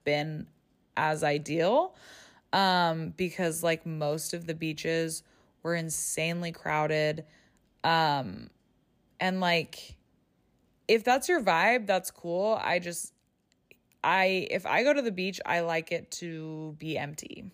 been as ideal um because like most of the beaches were insanely crowded um and like if that's your vibe, that's cool. I just, I, if I go to the beach, I like it to be empty,